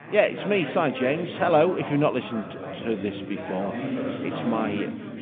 yeah it's me sir james hello if you've not listened to this before it's my